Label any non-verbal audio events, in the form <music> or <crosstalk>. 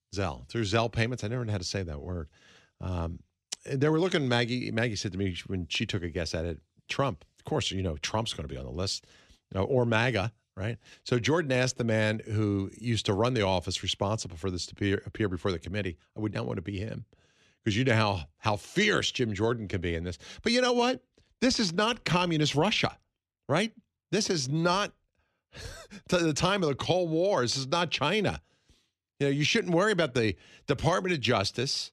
Zell. Through Zell payments. I never know how to say that word. Um and they were looking, Maggie, Maggie said to me when she took a guess at it, Trump, of course, you know, Trump's gonna be on the list. You know, or MAGA right. so jordan asked the man who used to run the office responsible for this to be, appear before the committee. i would not want to be him, because you know how how fierce jim jordan can be in this. but you know what? this is not communist russia. right. this is not <laughs> the time of the cold war. this is not china. you know, you shouldn't worry about the department of justice.